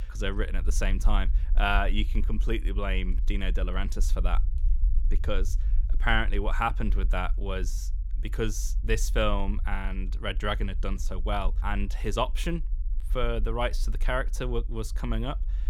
they're written at the same time. Uh, you can completely blame Dino De Laurentiis for that because. Apparently, what happened with that was because this film and Red Dragon had done so well, and his option for the rights to the character w- was coming up,